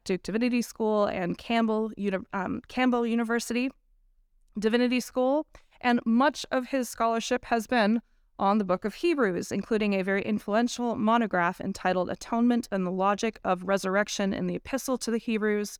duke divinity school and campbell, um, campbell university divinity school and much of his scholarship has been on the book of hebrews including a very influential monograph entitled atonement and the logic of resurrection in the epistle to the hebrews